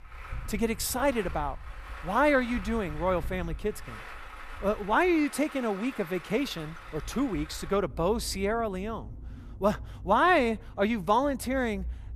to get excited about. Why are you doing Royal Family Kids Camp? Why are you taking a week of vacation or two weeks to go to Bo, Sierra Leone? Why are you volunteering